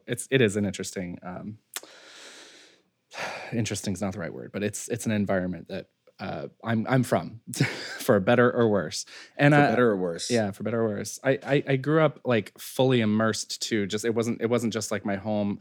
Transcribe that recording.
it's it is an interesting um, interesting is not the right word, but it's it's an environment that. Uh, I'm I'm from for better or worse, and for uh, better or worse, yeah, for better or worse. I, I I grew up like fully immersed to just it wasn't it wasn't just like my home